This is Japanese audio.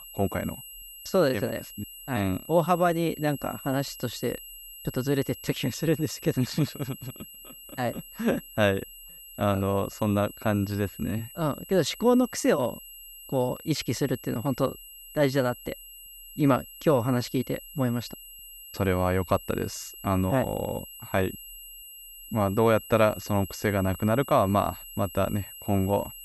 今回の、ね、そうですね、はいうん、大幅になんか話としてちょっとずれてった気がするんですけどねはい はいあの そんな感じですねうんけど思考の癖をこう意識するっていうのは本当大事だなって今今日お話聞いて思いましたそれは良かったです。あのーはい、はい。まあ、どうやったらその癖がなくなるかは、まあ、またね、今後